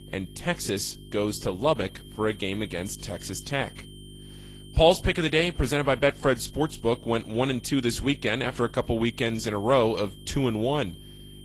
and Texas goes to Lubbock for a game against Texas Tech. Paul's pick of the day, presented by Betfred Sportsbook, went one and two this weekend after a couple weekends in a row of two and one.